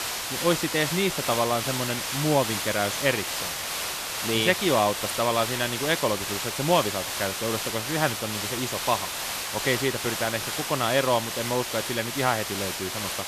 niin olisi sitten edes niistä tavallaan semmoinen keräys erikseen. Niin, niin sekin jo auttaisi tavallaan siinä niin kuin ekologisuudessa, että se muovi saataisiin käytettyä uudestaan, koska sehän nyt on niin kuin se iso paha. Okei, siitä pyritään ehkä kokonaan eroon, mutta en mä usko, että sillä nyt ihan heti löytyy semmoista